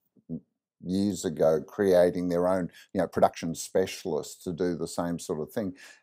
years ago creating their own you know production specialists to do the same sort of thing